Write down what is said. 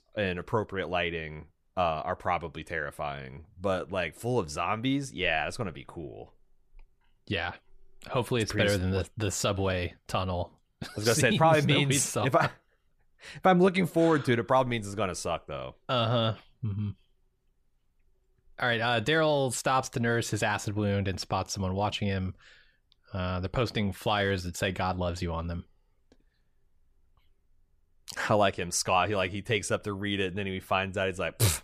and appropriate lighting uh, are probably terrifying but like full of zombies yeah it's gonna be cool yeah hopefully it's, it's better than the, the subway tunnel i was gonna Seems say it probably means if I, if I if i'm looking forward to it it probably means it's gonna suck though uh-huh mm-hmm. all right uh daryl stops to nurse his acid wound and spots someone watching him uh they're posting flyers that say god loves you on them i like him scott he like he takes up to read it and then he, he finds out he's like